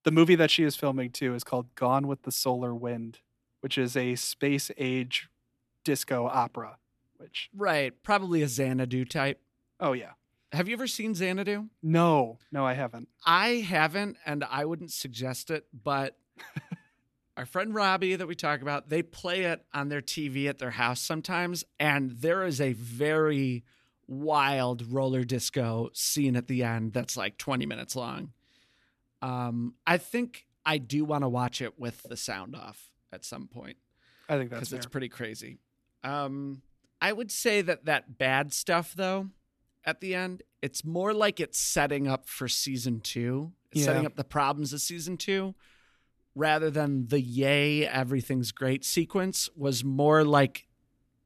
the movie that she is filming too is called Gone with the Solar Wind, which is a space-age disco opera, which right, probably a Xanadu type. Oh yeah. Have you ever seen Xanadu? No, no I haven't. I haven't and I wouldn't suggest it, but our friend Robbie that we talk about, they play it on their TV at their house sometimes and there is a very wild roller disco scene at the end that's like 20 minutes long um, i think i do want to watch it with the sound off at some point i think that's because it's pretty crazy um, i would say that that bad stuff though at the end it's more like it's setting up for season two yeah. setting up the problems of season two rather than the yay everything's great sequence was more like